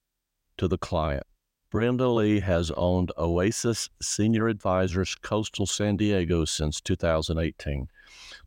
to the client. Brenda Lee has owned Oasis Senior Advisors Coastal San Diego since 2018.